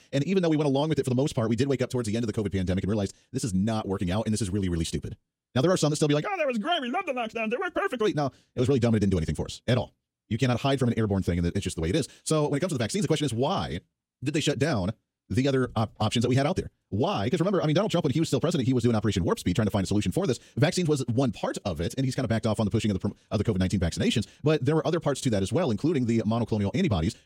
And even though we went along with it for the most part, we did wake up towards the end of the COVID pandemic and realized this is not working out. And this is really, really stupid. Now, there are some that still be like, oh, that was great. We love the lockdowns. It worked perfectly. No, it was really dumb and it didn't do anything for us at all. You cannot hide from an airborne thing and it's just the way it is. So when it comes to the vaccines, the question is why did they shut down? The other op- options that we had out there. Why? Because remember, I mean, Donald Trump, when he was still president, he was doing Operation Warp Speed, trying to find a solution for this. Vaccines was one part of it, and he's kind of backed off on the pushing of the. Per- other COVID-19 vaccinations but there were other parts to that as well including the monoclonal antibodies